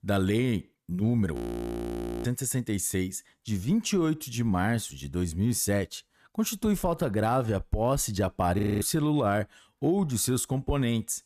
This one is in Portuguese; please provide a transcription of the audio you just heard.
da lei número 11466 de 28 de março de 2007, constitui falta grave a posse de aparelho celular ou de seus componentes,